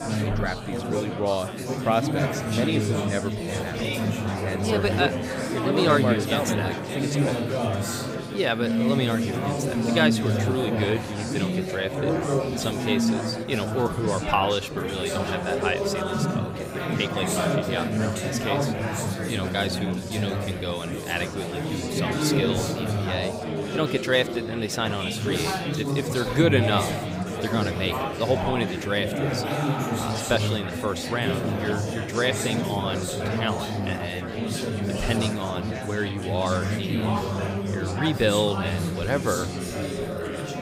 they draft these really raw prospects, many of whom never pan out. And yeah, so if, but, you look, if uh, you're let looking me at argue Spelman, that. like I think it's good. Yeah, but let me argue against that. The guys who are truly good, even if they don't get drafted, in some cases, you know, or who are polished but really don't have that high of ceilings. Okay, you know, take like an Archie Diacono in this case, you know, guys who you know can go and adequately do some skill in the NBA. They don't get drafted and they sign on as free agents. If if they're good enough, they're going to make it. The whole point of the draft is, uh, especially in the first round, you're you're drafting on talent, and depending on where you are in your rebuild and